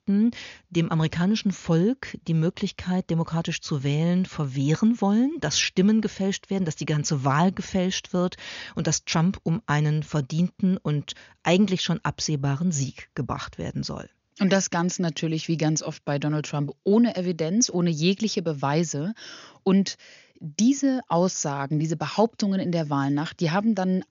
dem amerikanischen Volk die Möglichkeit, demokratisch zu wählen, verwehren wollen, dass Stimmen gefälscht werden, dass die ganze Wahl gefälscht wird und dass Trump um einen verdienten und eigentlich schon absehbaren Sieg gebracht werden soll. Und das ganze natürlich, wie ganz oft bei Donald Trump, ohne Evidenz, ohne jegliche Beweise. Und diese Aussagen, diese Behauptungen in der Wahlnacht, die haben dann